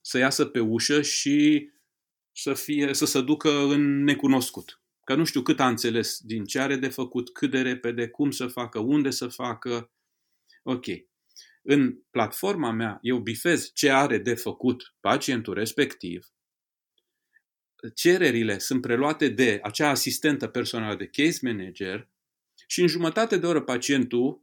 să iasă pe ușă și să fie să se ducă în necunoscut. Că nu știu cât a înțeles din ce are de făcut, cât de repede, cum să facă, unde să facă. Ok. În platforma mea, eu bifez ce are de făcut pacientul respectiv, cererile sunt preluate de acea asistentă personală de case manager și, în jumătate de oră, pacientul